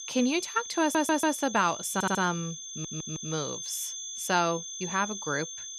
can you talk to us about some moves so you have a group